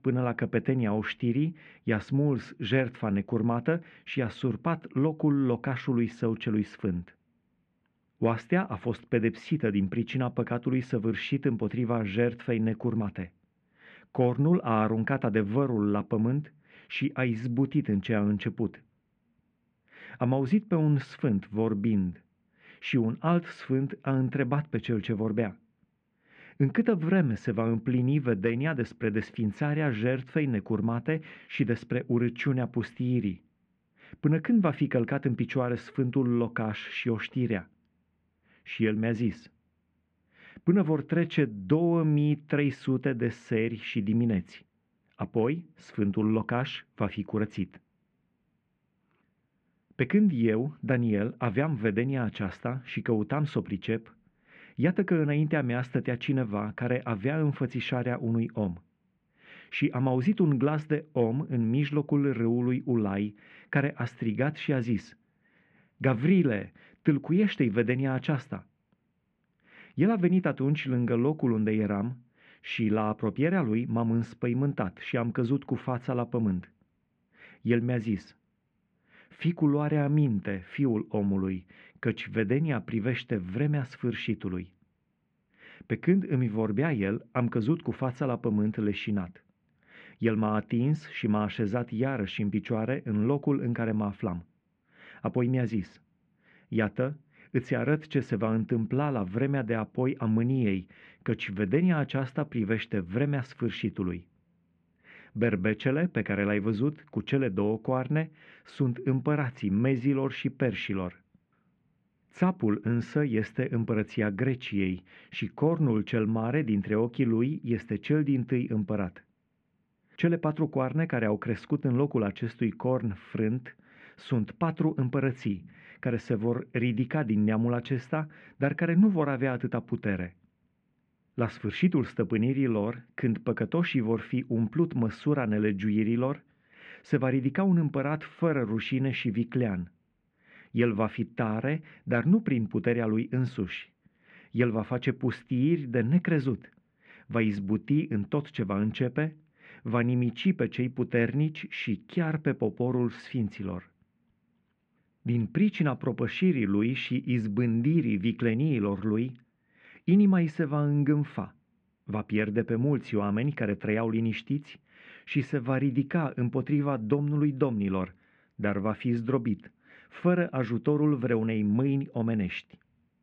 până la căpetenia oștirii, i-a smuls jertfa necurmată și a surpat locul locașului său celui sfânt. Oastea a fost pedepsită din pricina păcatului săvârșit împotriva jertfei necurmate. Cornul a aruncat adevărul la pământ și a izbutit în ce a început. Am auzit pe un sfânt vorbind și un alt sfânt a întrebat pe cel ce vorbea. În câtă vreme se va împlini vedenia despre desfințarea jertfei necurmate și despre urăciunea pustiirii? Până când va fi călcat în picioare sfântul locaș și oștirea? Și el mi-a zis, până vor trece 2300 de seri și dimineți, apoi sfântul locaș va fi curățit. Pe când eu, Daniel, aveam vedenia aceasta și căutam să s-o Iată că înaintea mea stătea cineva care avea înfățișarea unui om. Și am auzit un glas de om în mijlocul râului Ulai, care a strigat și a zis, Gavrile, tâlcuiește-i vedenia aceasta. El a venit atunci lângă locul unde eram și la apropierea lui m-am înspăimântat și am căzut cu fața la pământ. El mi-a zis, fi cu luarea minte, fiul omului, căci vedenia privește vremea sfârșitului. Pe când îmi vorbea el, am căzut cu fața la pământ leșinat. El m-a atins și m-a așezat iarăși în picioare în locul în care mă aflam. Apoi mi-a zis, iată, îți arăt ce se va întâmpla la vremea de apoi a mâniei, căci vedenia aceasta privește vremea sfârșitului. Berbecele pe care l-ai văzut cu cele două coarne sunt împărații mezilor și perșilor. Țapul însă este împărăția Greciei și cornul cel mare dintre ochii lui este cel din tâi împărat. Cele patru coarne care au crescut în locul acestui corn frânt sunt patru împărății care se vor ridica din neamul acesta, dar care nu vor avea atâta putere. La sfârșitul stăpânirii lor, când păcătoșii vor fi umplut măsura nelegiuirilor, se va ridica un împărat fără rușine și viclean. El va fi tare, dar nu prin puterea lui însuși. El va face pustiiri de necrezut, va izbuti în tot ce va începe, va nimici pe cei puternici și chiar pe poporul sfinților. Din pricina propășirii lui și izbândirii vicleniilor lui, inima îi se va îngânfa, va pierde pe mulți oameni care trăiau liniștiți și se va ridica împotriva Domnului Domnilor, dar va fi zdrobit, fără ajutorul vreunei mâini omenești.